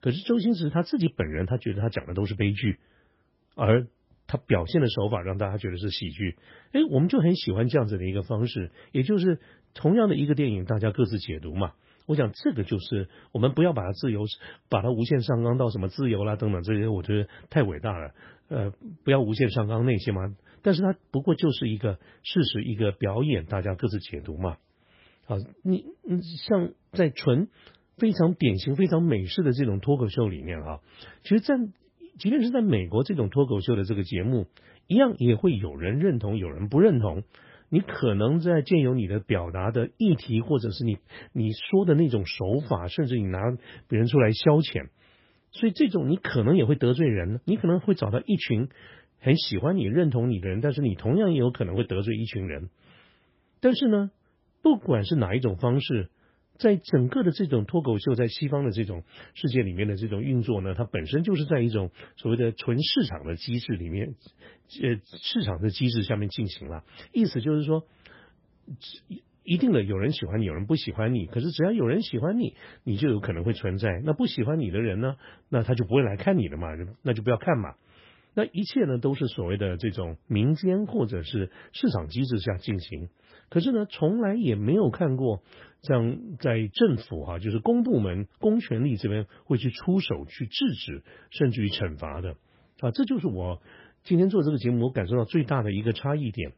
可是周星驰他自己本人他觉得他讲的都是悲剧。而他表现的手法让大家觉得是喜剧，哎，我们就很喜欢这样子的一个方式，也就是同样的一个电影，大家各自解读嘛。我讲这个就是我们不要把它自由，把它无限上纲到什么自由啦等等这些、个，我觉得太伟大了。呃，不要无限上纲那些嘛。但是它不过就是一个事实，一个表演，大家各自解读嘛。啊，你像在纯非常典型、非常美式的这种脱口秀里面哈，其实，在即便是在美国，这种脱口秀的这个节目，一样也会有人认同，有人不认同。你可能在借由你的表达的议题，或者是你你说的那种手法，甚至你拿别人出来消遣，所以这种你可能也会得罪人。你可能会找到一群很喜欢你、认同你的人，但是你同样也有可能会得罪一群人。但是呢，不管是哪一种方式。在整个的这种脱口秀，在西方的这种世界里面的这种运作呢，它本身就是在一种所谓的纯市场的机制里面，呃，市场的机制下面进行了。意思就是说，一定的有人喜欢你，有人不喜欢你。可是只要有人喜欢你，你就有可能会存在。那不喜欢你的人呢，那他就不会来看你的嘛，那就不要看嘛。那一切呢，都是所谓的这种民间或者是市场机制下进行。可是呢，从来也没有看过这样在政府哈、啊，就是公部门、公权力这边会去出手去制止，甚至于惩罚的，啊，这就是我今天做这个节目我感受到最大的一个差异点